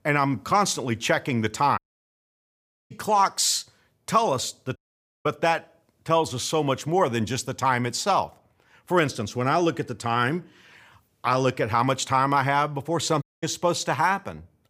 and I'm constantly checking the time clocks. Tell us the but that tells us so much more than just the time itself. For instance, when I look at the time, I look at how much time I have before something is supposed to happen.